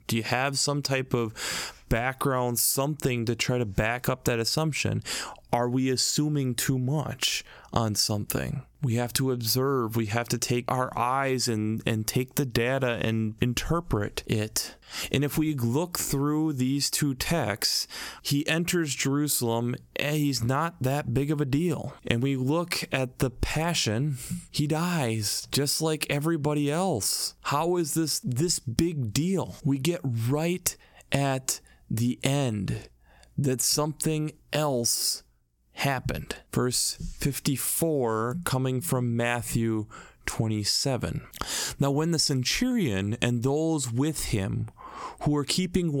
Do you have some type of Background, something to try to back up that assumption. Are we assuming too much on something? We have to observe. We have to take our eyes and, and take the data and interpret it. And if we look through these two texts, he enters Jerusalem, and he's not that big of a deal. And we look at the passion, he dies just like everybody else. How is this this big deal? We get right at the end that something else happened. Verse 54, coming from Matthew 27. Now, when the centurion and those with him who were keeping